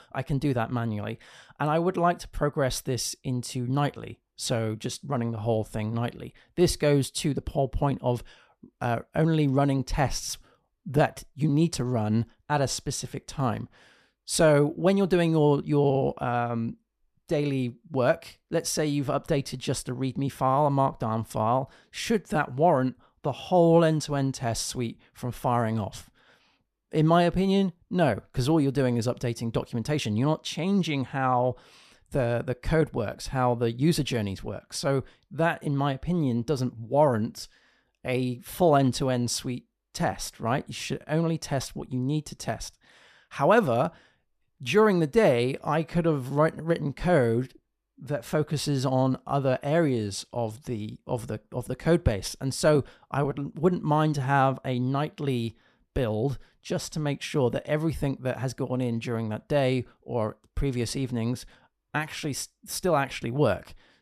I can do that manually, and I would like to progress this into nightly. So just running the whole thing nightly. This goes to the whole point of uh, only running tests that you need to run at a specific time. So when you're doing your your um, daily work, let's say you've updated just a README file, a Markdown file, should that warrant the whole end-to-end test suite from firing off? In my opinion, no, because all you're doing is updating documentation. You're not changing how the the code works, how the user journeys work. So that in my opinion doesn't warrant a full end-to-end suite test, right? You should only test what you need to test. However, during the day I could have written code that focuses on other areas of the of the of the code base. And so I would wouldn't mind to have a nightly build just to make sure that everything that has gone in during that day or previous evenings actually still actually work